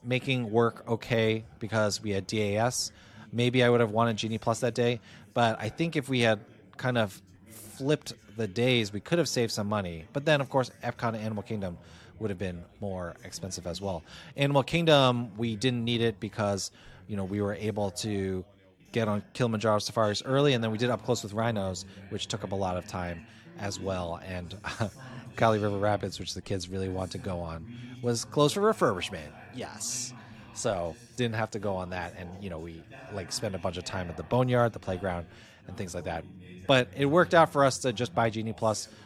making work okay because we had das maybe i would have wanted genie plus that day but i think if we had kind of Flipped the days, we could have saved some money, but then of course Epcot Animal Kingdom would have been more expensive as well. Animal Kingdom, we didn't need it because you know we were able to get on Kilimanjaro Safaris early, and then we did up close with rhinos, which took up a lot of time as well. And uh, Kali River Rapids, which the kids really want to go on, was closed for refurbishment. Yes, so didn't have to go on that. And you know we like spent a bunch of time at the boneyard, the playground, and things like that but it worked out for us to just buy genie plus